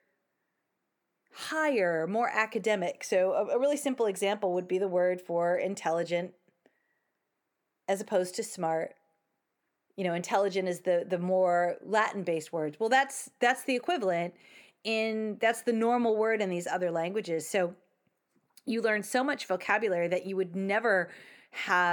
higher, more academic. So a really simple example would be the word for intelligent as opposed to smart. You know, intelligent is the, the more Latin-based words. Well, that's that's the equivalent. In that's the normal word in these other languages. So you learn so much vocabulary that you would never